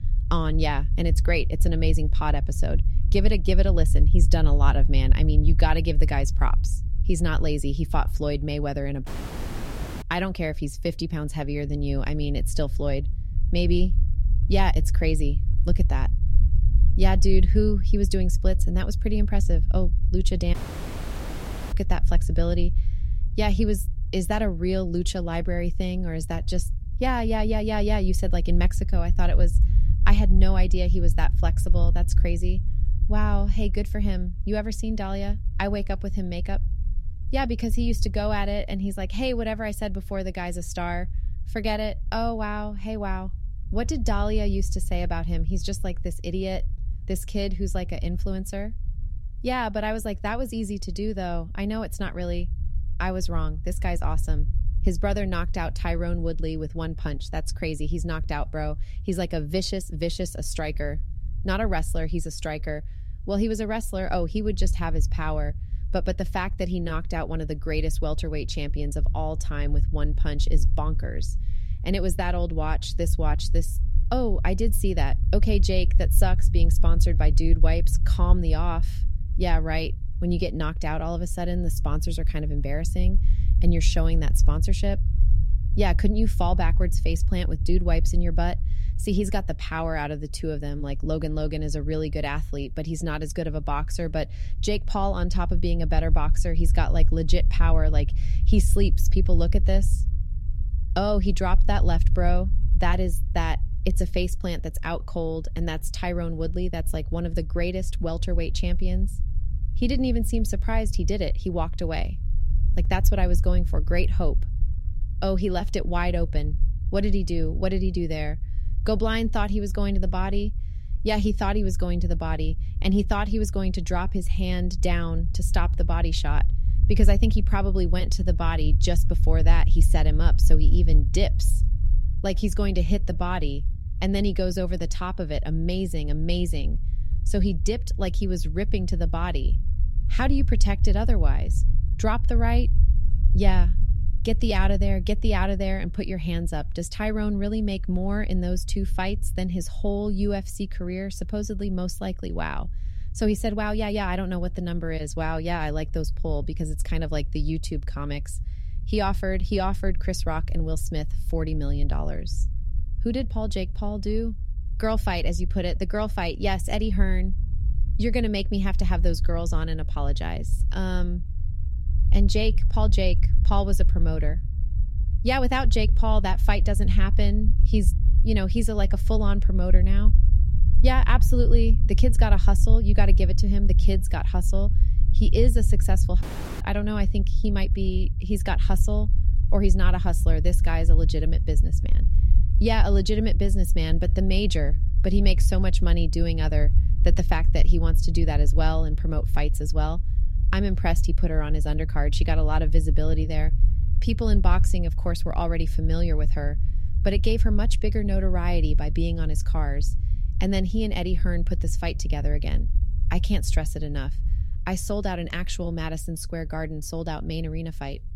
on yeah and it's great it's an amazing pod episode give it a give it a listen he's done a lot of man i mean you got to give the guy's props he's not lazy he fought floyd mayweather in a boxing i don't care if he's 50 pounds heavier than you i mean it's still floyd Maybe. Yeah, it's crazy. Look at that. Yeah, dude, who? He was doing splits and that was pretty impressive. Oh, Lucha, damn, Look at that flexibility. Yeah, he was. Is that a real Lucha library thing or is that just, yeah, yeah, yeah, yeah, yeah? You said like in Mexico, I thought it was, I had no idea he was that flexible. That's crazy. Wow. Hey, good for him. You ever seen Dahlia? I wake up with him makeup. Yeah, because he used to go at it and he's like, hey, whatever I said before, the guy's a star. Forget it. Oh, wow. Hey, wow what did dahlia used to say about him he's just like this idiot this kid who's like an influencer yeah but i was like that was easy to do though i know it's not really i was wrong this guy's awesome his brother knocked out tyrone woodley with one punch that's crazy he's knocked out bro he's like a vicious vicious a striker not a wrestler he's a striker well he was a wrestler oh he would just have his power but but the fact that he knocked out one of the greatest welterweight champions of all time with one punch is bonkers and it was that old watch, this watch, this. Oh, I did see that. Okay, Jake, that sucks being sponsored by dude wipes. Calm the off. Yeah, right. When you get knocked out all of a sudden, the sponsors are kind of embarrassing and you're showing that sponsorship. Yeah, couldn't you fall backwards faceplant with dude wipes in your butt? See, he's got the power out of the two of them. Like Logan Logan is a really good athlete, but he's not as good of a boxer. But Jake Paul, on top of being a better boxer, he's got like legit power. Like he sleeps. People look at this oh he dropped that left bro that is that it's a face plant that's out cold and that's tyrone woodley that's like one of the greatest welterweight champions he didn't even seem surprised he did it he walked away like that's what i was going for great hope oh he left it wide open what did he do what did he do there go blind thought he was going to the body yeah he thought he was going to the body and he thought he was going to drop his hand down to stop the body shot because I think he probably went to the body just before that. He set him up so he even dips like he's going to hit the body and then he goes over the top of it. Amazing, amazing. So he dipped like he was ripping to the body. How do you protect it otherwise? Drop the right? Yeah. Get the out of there, get the out of there and put your hands up. Does Tyrone really make more in those two fights than his whole UFC career? Supposedly, most likely, wow. So he said, "Wow, yeah, yeah. I don't know what the number is. Wow, yeah, I like those poll because it's kind of like the YouTube comics." He offered, he offered Chris Rock and Will Smith forty million dollars. Who did Paul Jake Paul do? Girl fight, as you put it, the girl fight. Yes, Eddie Hearn. You're gonna make me have to have those girls on and apologize. Um, and Jake Paul Jake Paul was a promoter. Yeah, without Jake Paul, that fight doesn't happen. He's, you know, he's a, like a full-on promoter now yeah absolutely the kid's got a hustle you gotta give it to him the kid's got hustle he is a successful husband i don't know i think he might be he's got hustle or he's not a hustler this guy's a legitimate businessman yeah a legitimate businessman but the major but he makes so much money doing other that the fact that he wants to do that as well and promote fights as well i'm impressed he put her on his undercard she got a lot of visibility there people in boxing of course were already familiar with her but it gave her much bigger notoriety by being on his cars and then he and eddie hearn put this fight together again i can't stress it enough i sold out an actual madison square garden sold out main arena fight